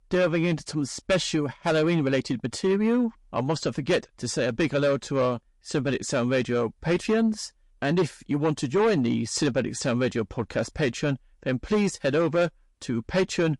delving into some special Halloween related material, I must not forget to say a big hello to our Cinematic Sound Radio Patreons and if you want to join the Cinematic Sound Radio Podcast Patreon then please head over to